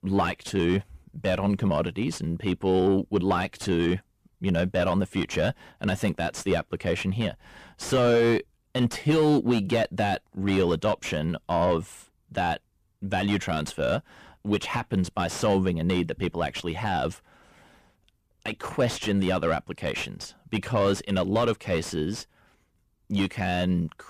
like to bet on commodities and people would like to you know bet on the future and i think that's the application here so until we get that real adoption of that value transfer which happens by solving a need that people actually have i question the other applications because in a lot of cases you can